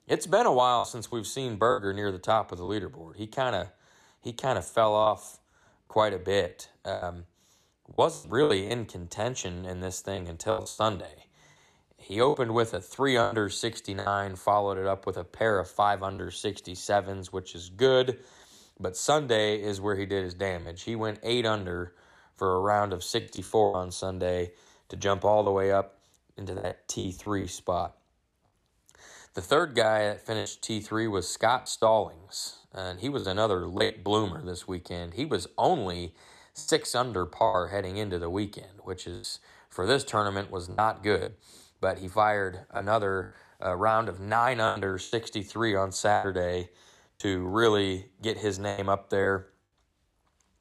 it's been a while since we've seen Berger near the top of the leaderboard he kind of he kind of fell off quite a bit um wasn't really in contention in this thing until Sunday. He opened with a 3 under 69, followed it up with a pair of 5 under 67s, which is good, but Sunday is where he did his damage. He went 8 under for a round of 64 on Sunday to jump all the way up into that T3 spot. The third guy that finished T3 was Scott Stallings, and he was another late bloomer this weekend. He was only 6 under par heading into the weekend which is for this tournament was not good but he fired another uh, round of 9 under 63 on saturday to really get his name up there